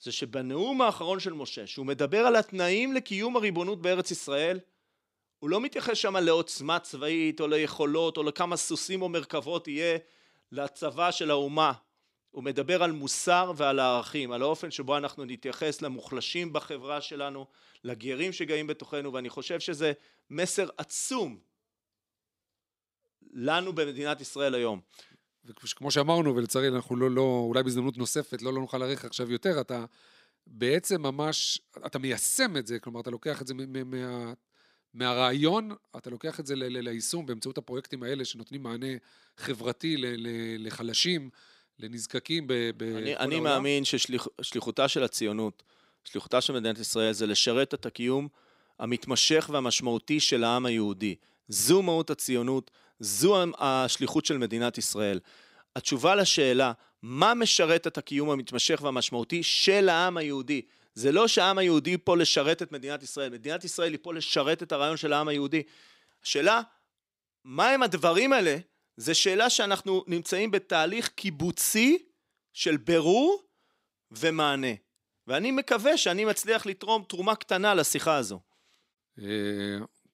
זה שבנאום האחרון של משה, שהוא מדבר על התנאים לקיום הריבונות בארץ ישראל, הוא לא מתייחס שם לעוצמה צבאית או ליכולות או לכמה סוסים או מרכבות יהיה לצבא של האומה. הוא מדבר על מוסר ועל הערכים, על האופן שבו אנחנו נתייחס למוחלשים בחברה שלנו, לגרים שגאים בתוכנו, ואני חושב שזה מסר עצום לנו במדינת ישראל היום. וכמו שאמרנו, ולצערי אנחנו לא, לא, אולי בהזדמנות נוספת, לא, לא נוכל להעריך עכשיו יותר, אתה בעצם ממש, אתה מיישם את זה, כלומר, אתה לוקח את זה מה, מה, מהרעיון, אתה לוקח את זה ליישום באמצעות הפרויקטים האלה שנותנים מענה חברתי ל, ל, לחלשים. לנזקקים ב- אני, בכל אני העולם. אני מאמין ששליחותה ששליח, של הציונות, שליחותה של מדינת ישראל, זה לשרת את הקיום המתמשך והמשמעותי של העם היהודי. זו מהות הציונות, זו השליחות של מדינת ישראל. התשובה לשאלה, מה משרת את הקיום המתמשך והמשמעותי של העם היהודי? זה לא שהעם היהודי פה לשרת את מדינת ישראל, מדינת ישראל היא פה לשרת את הרעיון של העם היהודי. השאלה, מה הם הדברים האלה? זו שאלה שאנחנו נמצאים בתהליך קיבוצי של ברור ומענה. ואני מקווה שאני מצליח לתרום תרומה קטנה לשיחה הזו.